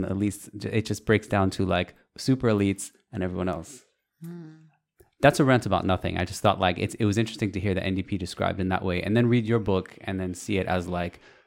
at least it just breaks down to like super elites and everyone else. Mm. That's a rant about nothing. I just thought like it's it was interesting to hear the NDP described in that way, and then read your book and then see it as like